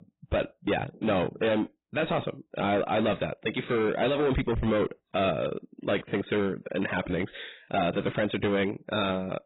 but yeah, no, I'm, that's awesome. I, I love that. Thank you for, I love it when people promote, uh, like things are and happenings, uh, that their friends are doing.